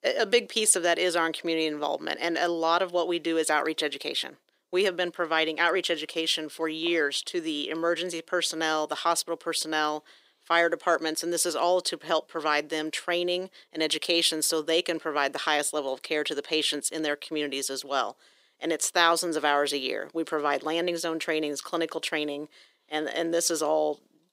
A big piece of that is our community involvement. And a lot of what we do is outreach education. We have been providing outreach education for years to the emergency personnel, the hospital personnel, fire departments, and this is all to help provide them training and education so they can provide the highest level of care to the patients in their communities as well. And it's thousands of hours a year. We provide landing zone trainings, clinical training, and, and this is all